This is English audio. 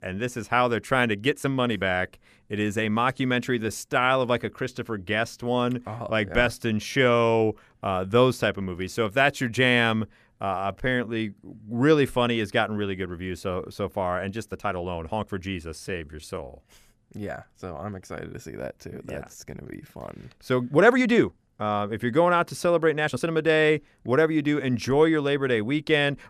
and this is how they're trying to get some money back. It is a mockumentary the style of like a Christopher Guest one, oh, like yeah. Best in Show, uh, those type of movies. So if that's your jam, uh, apparently really funny has gotten really good reviews so so far and just the title alone Honk for Jesus, save your soul. Yeah, so I'm excited to see that, too. Yeah. That's going to be fun. So whatever you do, uh, if you're going out to celebrate National Cinema Day, whatever you do, enjoy your Labor Day weekend.